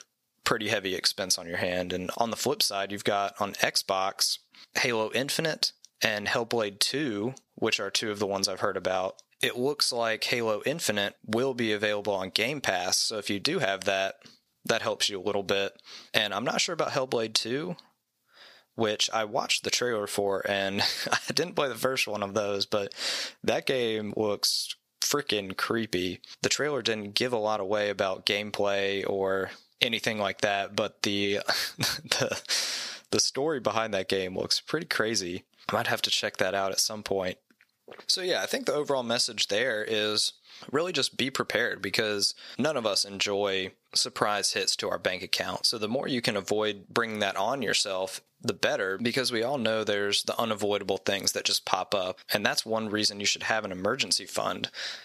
pretty heavy expense on your hand and on the flip side, you've got on Xbox Halo Infinite and Hellblade Two, which are two of the ones I've heard about, it looks like Halo Infinite will be available on Game Pass. So if you do have that, that helps you a little bit. And I'm not sure about Hellblade Two, which I watched the trailer for, and I didn't play the first one of those. But that game looks freaking creepy. The trailer didn't give a lot away about gameplay or anything like that, but the the the story behind that game looks pretty crazy. I might have to check that out at some point. So, yeah, I think the overall message there is really just be prepared because none of us enjoy surprise hits to our bank account. So, the more you can avoid bringing that on yourself, the better because we all know there's the unavoidable things that just pop up. And that's one reason you should have an emergency fund.